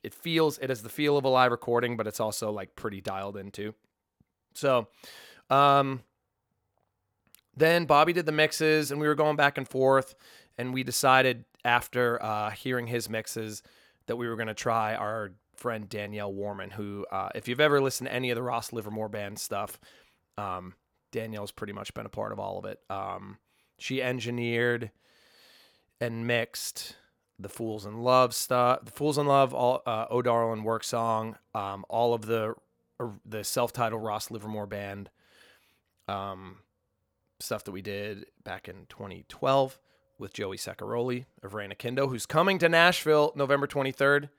it feels, it has the feel of a live recording, but it's also like pretty dialed into. too. So um, then Bobby did the mixes and we were going back and forth. And we decided after uh, hearing his mixes that we were going to try our friend Danielle Warman, who, uh, if you've ever listened to any of the Ross Livermore band stuff, um, Danielle's pretty much been a part of all of it. Um, she engineered. And mixed the Fools in Love stuff, the Fools in Love, Oh uh, Darlin Work Song, um, all of the uh, the self titled Ross Livermore band um, stuff that we did back in 2012 with Joey Saccharoli of Raina Kendo, who's coming to Nashville November 23rd,